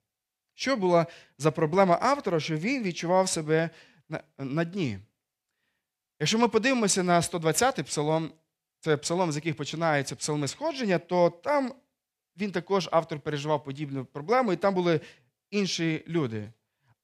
Що була за проблема автора, що він відчував себе на, на дні? Якщо ми подивимося на 120-й псалом, це псалом, з яких починається псалми сходження, то там він також, автор, переживав подібну проблему, і там були. Інші люди.